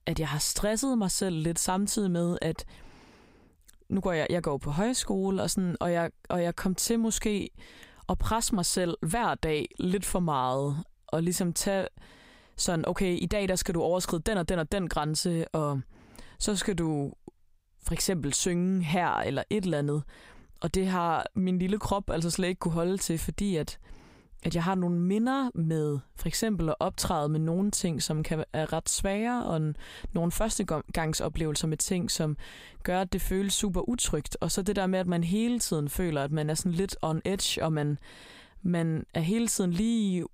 at jeg har stresset mig selv lidt samtidig med, at nu går jeg, jeg går på højskole, og, sådan, og, jeg, og jeg kom til måske at presse mig selv hver dag lidt for meget, og ligesom tage sådan, okay, i dag der skal du overskride den og den og den grænse, og så skal du for eksempel synge her eller et eller andet, og det har min lille krop altså slet ikke kunne holde til, fordi at, at jeg har nogle minder med for eksempel at optræde med nogle ting, som kan er ret svære, og nogle første førstegangsoplevelser med ting, som gør at det føles super utrygt og så det der med at man hele tiden føler at man er sådan lidt on edge og man, man er hele tiden lige